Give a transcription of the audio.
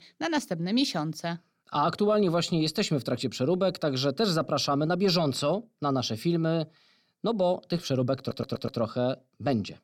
na następne miesiące. A aktualnie właśnie jesteśmy w trakcie przeróbek, także też zapraszamy na bieżąco na nasze filmy, no bo tych przeróbek trochę będzie.